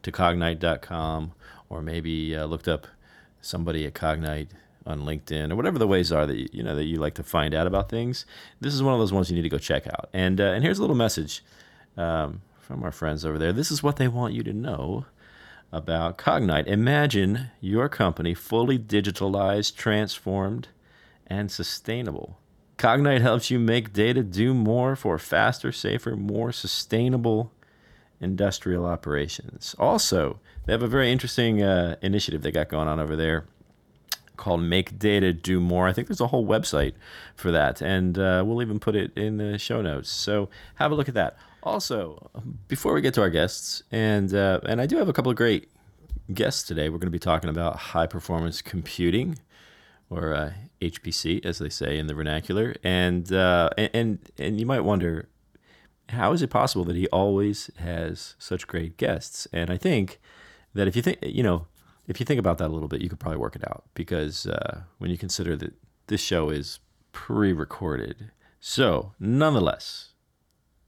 to Cognite.com or maybe uh, looked up somebody at Cognite on LinkedIn or whatever the ways are that you, you know that you like to find out about things, this is one of those ones you need to go check out. and, uh, and here's a little message um, from our friends over there. This is what they want you to know. About Cognite. Imagine your company fully digitalized, transformed, and sustainable. Cognite helps you make data do more for faster, safer, more sustainable industrial operations. Also, they have a very interesting uh, initiative they got going on over there called make data do more I think there's a whole website for that and uh, we'll even put it in the show notes so have a look at that also before we get to our guests and uh, and I do have a couple of great guests today we're going to be talking about high performance computing or uh, HPC as they say in the vernacular and uh, and and you might wonder how is it possible that he always has such great guests and I think that if you think you know if you think about that a little bit, you could probably work it out because uh, when you consider that this show is pre recorded. So, nonetheless,